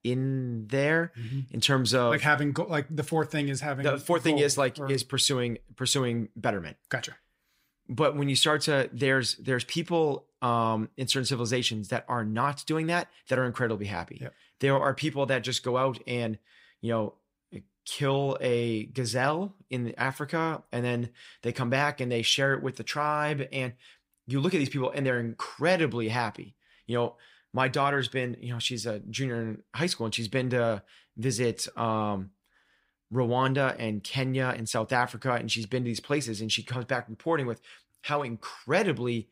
in there mm-hmm. in terms of like having, go- like the fourth thing is having, the fourth goal, thing is like, or- is pursuing, pursuing betterment. Gotcha. But when you start to, there's, there's people um, in certain civilizations that are not doing that that are incredibly happy. Yep. There are people that just go out and, you know, kill a gazelle in Africa and then they come back and they share it with the tribe. And you look at these people and they're incredibly happy, you know. My daughter's been, you know, she's a junior in high school and she's been to visit um, Rwanda and Kenya and South Africa. And she's been to these places and she comes back reporting with how incredibly